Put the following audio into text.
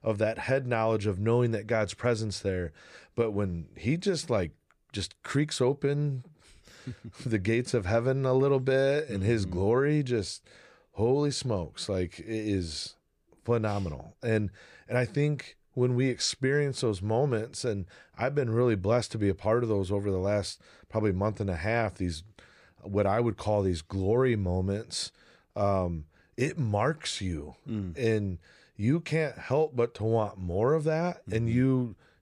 of that head knowledge of knowing that God's presence there, but when he just like just creaks open the gates of heaven a little bit, and his mm-hmm. glory just holy smokes, like it is phenomenal. and and I think when we experience those moments, and I've been really blessed to be a part of those over the last probably month and a half, these what I would call these glory moments um it marks you mm. and you can't help but to want more of that mm-hmm. and you